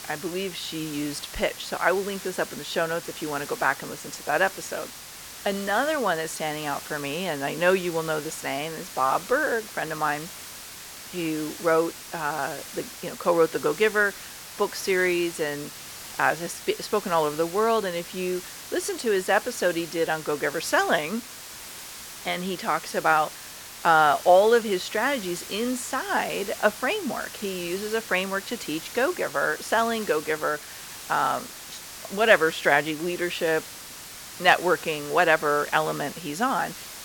i believe she used pitch so i will link this up in the show notes if you want to go back and listen to that episode another one that's standing out for me and i know you will know this name is bob berg friend of mine who wrote uh, the you know co-wrote the go giver book series and has spoken all over the world and if you listen to his episode he did on go giver selling and he talks about uh, all of his strategies inside a framework. He uses a framework to teach go giver, selling, go giver, um, whatever strategy, leadership, networking, whatever element he's on,